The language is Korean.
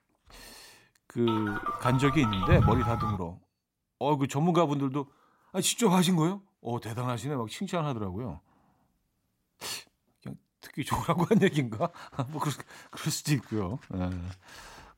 그, 간 적이 있는데, 머리 다듬으러. 어, 그, 전문가 분들도, 아, 직접 하신 거요? 예 어, 대단하시네. 막 칭찬하더라고요. 그냥 듣기 좋으라고 한 얘기인가? 아, 뭐, 그러, 그럴 수도 있고요.